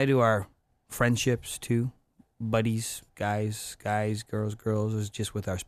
to our friendships too? Buddies, guys, guys, girls, girls—is just with our